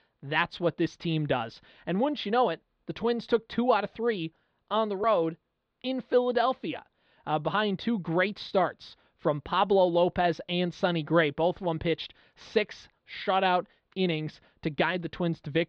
that's what this team does and wouldn't you know it the twins took two out of three on the road in philadelphia uh, behind two great starts from pablo lopez and sonny gray both of them pitched six shutout Innings to guide the Twins to